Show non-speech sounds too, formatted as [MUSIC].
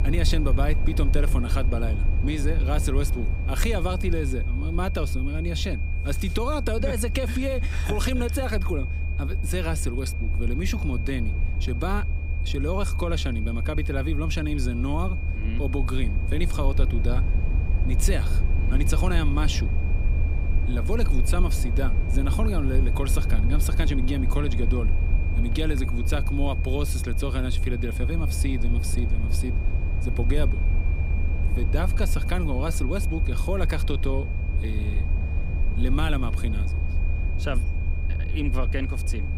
אני ישן בבית, פתאום טלפון אחת בלילה. מי זה? ראסל ווסטברוק. אחי, עברתי לזה. מה אתה עושה? הוא אומר, אני ישן. אז תתעורר, אתה יודע [LAUGHS] איזה כיף יהיה, הולכים לנצח [LAUGHS] את כולם. [LAUGHS] אבל זה ראסל שלאורך כל השנים במכבי תל אביב, לא משנה אם זה נוער או mm-hmm. בוגרים ונבחרות עתודה, ניצח. Mm-hmm. הניצחון היה משהו. לבוא לקבוצה מפסידה, זה נכון גם לכל שחקן, גם שחקן שמגיע מקולג' גדול, ומגיע לאיזה קבוצה כמו הפרוסס לצורך העניין של פילדלפיה, ומפסיד ומפסיד ומפסיד, זה פוגע בו. ודווקא שחקן כמו ראסל ווסטבוק יכול לקחת אותו אה, למעלה מהבחינה הזאת. עכשיו, אם כבר כן קופצים,